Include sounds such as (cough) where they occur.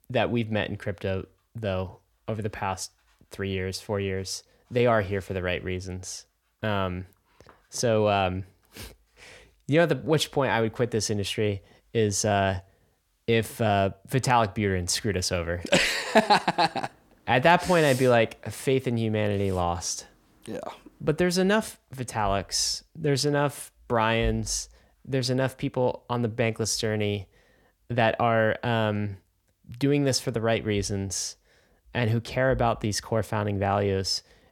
that we've met in crypto though over the past three years, four years, they are here for the right reasons. Um, so um, you know the which point I would quit this industry is uh if uh Vitalik Buterin screwed us over. (laughs) At that point I'd be like A faith in humanity lost. Yeah. But there's enough Vitalics, there's enough Bryans, there's enough people on the bankless journey that are um Doing this for the right reasons, and who care about these core founding values,